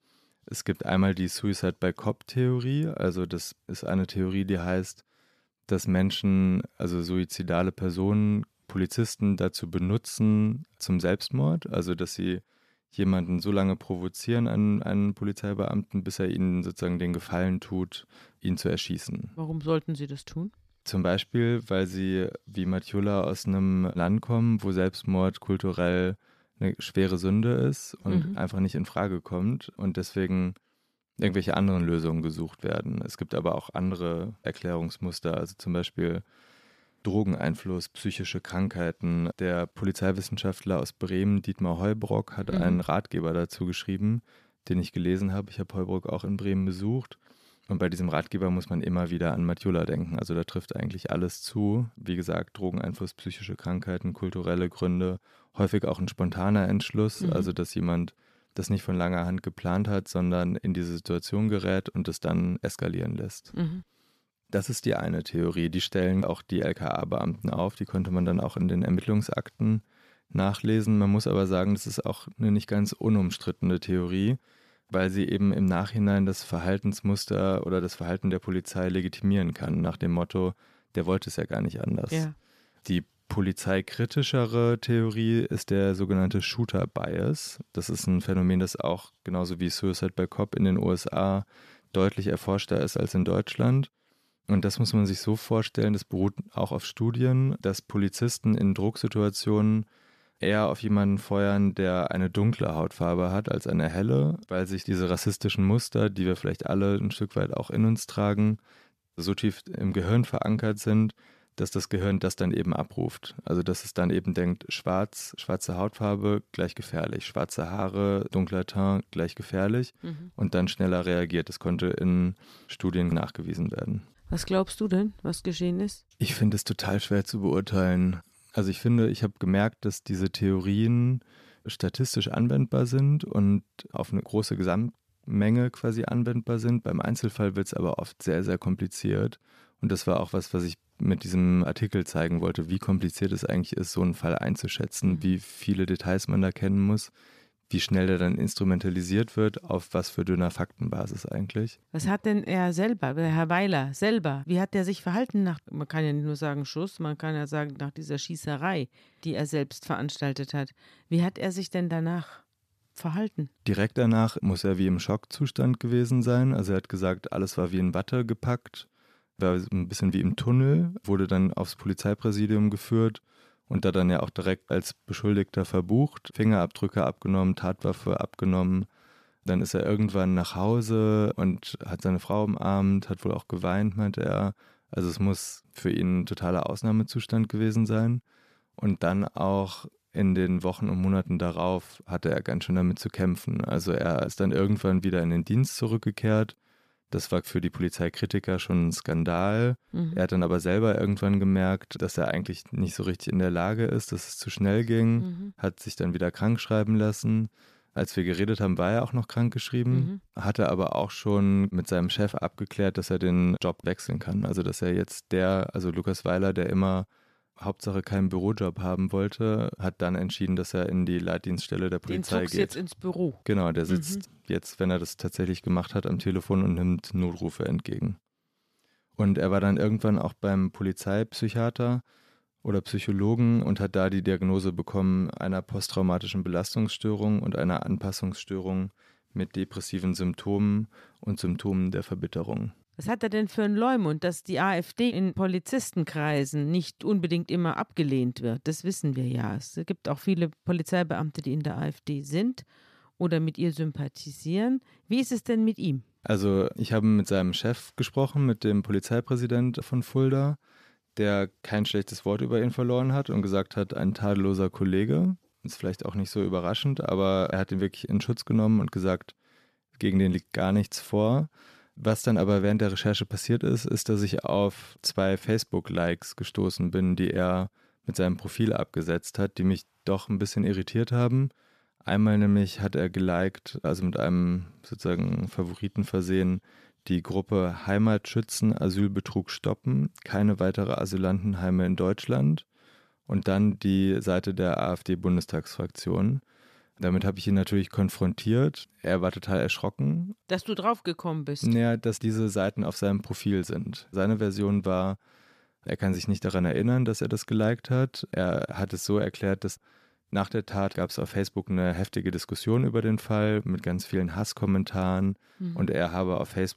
es gibt einmal die Suicide-by-Cop-Theorie. Also, das ist eine Theorie, die heißt, dass Menschen, also suizidale Personen, Polizisten dazu benutzen zum Selbstmord, also dass sie jemanden so lange provozieren an einen Polizeibeamten, bis er ihnen sozusagen den Gefallen tut, ihn zu erschießen. Warum sollten sie das tun? Zum Beispiel, weil sie wie Mathiola aus einem Land kommen, wo Selbstmord kulturell eine schwere Sünde ist und mhm. einfach nicht in Frage kommt und deswegen irgendwelche anderen Lösungen gesucht werden. Es gibt aber auch andere Erklärungsmuster, also zum Beispiel. Drogeneinfluss, psychische Krankheiten. Der Polizeiwissenschaftler aus Bremen, Dietmar Heubrock, hat mhm. einen Ratgeber dazu geschrieben, den ich gelesen habe. Ich habe Heubrock auch in Bremen besucht. Und bei diesem Ratgeber muss man immer wieder an Matiola denken. Also da trifft eigentlich alles zu. Wie gesagt, Drogeneinfluss, psychische Krankheiten, kulturelle Gründe, häufig auch ein spontaner Entschluss. Mhm. Also, dass jemand das nicht von langer Hand geplant hat, sondern in diese Situation gerät und es dann eskalieren lässt. Mhm. Das ist die eine Theorie, die stellen auch die LKA-Beamten auf. Die könnte man dann auch in den Ermittlungsakten nachlesen. Man muss aber sagen, das ist auch eine nicht ganz unumstrittene Theorie, weil sie eben im Nachhinein das Verhaltensmuster oder das Verhalten der Polizei legitimieren kann, nach dem Motto: der wollte es ja gar nicht anders. Yeah. Die polizeikritischere Theorie ist der sogenannte Shooter-Bias. Das ist ein Phänomen, das auch genauso wie Suicide by Cop in den USA deutlich erforschter ist als in Deutschland. Und das muss man sich so vorstellen, das beruht auch auf Studien, dass Polizisten in Drucksituationen eher auf jemanden feuern, der eine dunkle Hautfarbe hat, als eine helle, weil sich diese rassistischen Muster, die wir vielleicht alle ein Stück weit auch in uns tragen, so tief im Gehirn verankert sind, dass das Gehirn das dann eben abruft. Also, dass es dann eben denkt, schwarz, schwarze Hautfarbe gleich gefährlich, schwarze Haare, dunkler Teint gleich gefährlich mhm. und dann schneller reagiert. Das konnte in Studien nachgewiesen werden. Was glaubst du denn, was geschehen ist? Ich finde es total schwer zu beurteilen. Also, ich finde, ich habe gemerkt, dass diese Theorien statistisch anwendbar sind und auf eine große Gesamtmenge quasi anwendbar sind. Beim Einzelfall wird es aber oft sehr, sehr kompliziert. Und das war auch was, was ich mit diesem Artikel zeigen wollte: wie kompliziert es eigentlich ist, so einen Fall einzuschätzen, wie viele Details man da kennen muss. Wie schnell er dann instrumentalisiert wird, auf was für dünner Faktenbasis eigentlich? Was hat denn er selber, Herr Weiler, selber? Wie hat er sich verhalten nach? Man kann ja nicht nur sagen Schuss, man kann ja sagen nach dieser Schießerei, die er selbst veranstaltet hat. Wie hat er sich denn danach verhalten? Direkt danach muss er wie im Schockzustand gewesen sein. Also er hat gesagt, alles war wie ein Watte gepackt, war ein bisschen wie im Tunnel, wurde dann aufs Polizeipräsidium geführt. Und da dann ja auch direkt als Beschuldigter verbucht, Fingerabdrücke abgenommen, Tatwaffe abgenommen. Dann ist er irgendwann nach Hause und hat seine Frau umarmt, hat wohl auch geweint, meint er. Also es muss für ihn ein totaler Ausnahmezustand gewesen sein. Und dann auch in den Wochen und Monaten darauf hatte er ganz schön damit zu kämpfen. Also er ist dann irgendwann wieder in den Dienst zurückgekehrt. Das war für die Polizeikritiker schon ein Skandal. Mhm. Er hat dann aber selber irgendwann gemerkt, dass er eigentlich nicht so richtig in der Lage ist, dass es zu schnell ging, mhm. hat sich dann wieder krank schreiben lassen. Als wir geredet haben, war er auch noch krank geschrieben, mhm. hatte aber auch schon mit seinem Chef abgeklärt, dass er den Job wechseln kann. Also dass er jetzt der, also Lukas Weiler, der immer... Hauptsache, keinen Bürojob haben wollte, hat dann entschieden, dass er in die Leitdienststelle der Polizei Den geht. jetzt ins Büro. Genau, der sitzt mhm. jetzt, wenn er das tatsächlich gemacht hat, am Telefon und nimmt Notrufe entgegen. Und er war dann irgendwann auch beim Polizeipsychiater oder Psychologen und hat da die Diagnose bekommen einer posttraumatischen Belastungsstörung und einer Anpassungsstörung mit depressiven Symptomen und Symptomen der Verbitterung. Was hat er denn für einen Leumund, dass die AfD in Polizistenkreisen nicht unbedingt immer abgelehnt wird? Das wissen wir ja. Es gibt auch viele Polizeibeamte, die in der AfD sind oder mit ihr sympathisieren. Wie ist es denn mit ihm? Also ich habe mit seinem Chef gesprochen, mit dem Polizeipräsident von Fulda, der kein schlechtes Wort über ihn verloren hat und gesagt hat, ein tadelloser Kollege. Ist vielleicht auch nicht so überraschend, aber er hat ihn wirklich in Schutz genommen und gesagt, gegen den liegt gar nichts vor. Was dann aber während der Recherche passiert ist, ist, dass ich auf zwei Facebook-Likes gestoßen bin, die er mit seinem Profil abgesetzt hat, die mich doch ein bisschen irritiert haben. Einmal nämlich hat er geliked, also mit einem sozusagen Favoriten versehen, die Gruppe Heimat schützen, Asylbetrug stoppen, keine weitere Asylantenheime in Deutschland und dann die Seite der AfD-Bundestagsfraktion. Damit habe ich ihn natürlich konfrontiert. Er war total erschrocken. Dass du draufgekommen bist. Naja, dass diese Seiten auf seinem Profil sind. Seine Version war, er kann sich nicht daran erinnern, dass er das geliked hat. Er hat es so erklärt, dass... Nach der Tat gab es auf Facebook eine heftige Diskussion über den Fall mit ganz vielen Hasskommentaren. Mhm. Und er habe auf